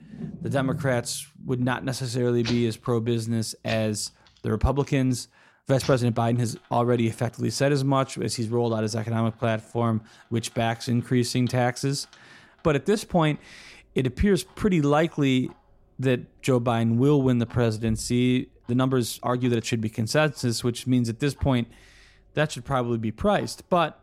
the Democrats would not necessarily be as pro business as the Republicans. Vice President Biden has already effectively said as much as he's rolled out his economic platform, which backs increasing taxes. But at this point, it appears pretty likely that Joe Biden will win the presidency. The numbers argue that it should be consensus, which means at this point that should probably be priced. But